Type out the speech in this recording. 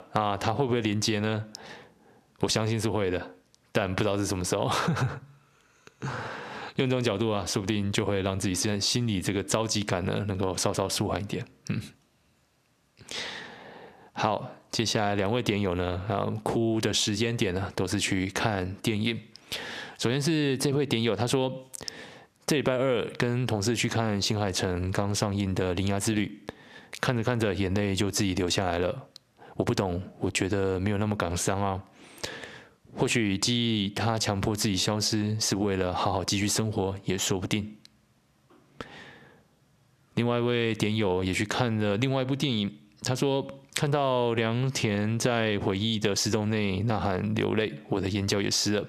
。啊，它会不会连接呢？我相信是会的，但不知道是什么时候。用这种角度啊，说不定就会让自己心心里这个着急感呢，能够稍稍舒缓一点。嗯，好，接下来两位点友呢，啊，哭的时间点呢，都是去看电影。首先是这位点友，他说。这礼拜二跟同事去看新海诚刚上映的《铃芽之旅》，看着看着，眼泪就自己流下来了。我不懂，我觉得没有那么感伤啊。或许记忆他强迫自己消失，是为了好好继续生活，也说不定。另外一位点友也去看了另外一部电影，他说看到良田在回忆的失钟内呐喊流泪，我的眼角也湿